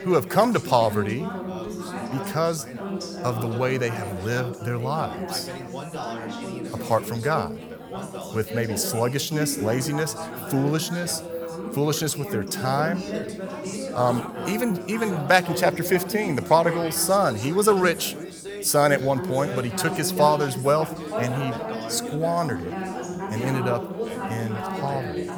who have come to poverty because. Of the way they have lived their lives apart from God, with maybe sluggishness, laziness, foolishness, foolishness with their time. Um, even, even back in chapter 15, the prodigal son, he was a rich son at one point, but he took his father's wealth and he squandered it and ended up in poverty.